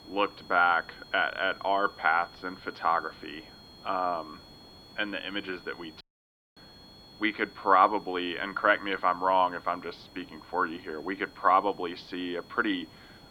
looked back at at our paths in photography um and the images that we took, we could probably and correct me if I'm wrong if I'm just speaking for you here. we could probably see a pretty